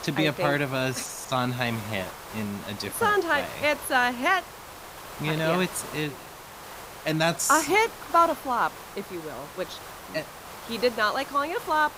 to be I a think... part of a Sondheim hit in a different Sondheim. way. It's a hit. You know, uh, yeah. it's it, and that's a hit about a flop, if you will. Which it... he did not like calling it a flop,